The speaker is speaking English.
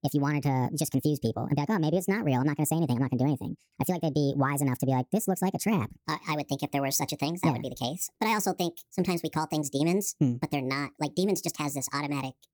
if you wanted to just confuse people and be like oh maybe it's not real i'm not going to say anything i'm not going to do anything i feel like they'd be wise enough to be like this looks like a trap i, I would think if there were such a things that yeah. would be the case but i also think sometimes we call things demons mm. but they're not like demons just has this automatic